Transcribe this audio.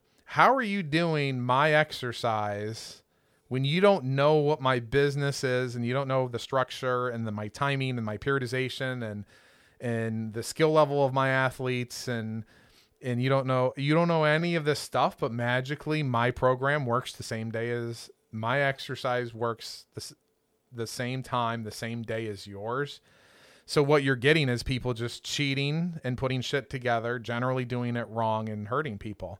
how are you doing my exercise when you don't know what my business is and you don't know the structure and then my timing and my periodization and and the skill level of my athletes, and and you don't know you don't know any of this stuff, but magically my program works the same day as my exercise works the, the same time the same day as yours. So what you're getting is people just cheating and putting shit together, generally doing it wrong and hurting people.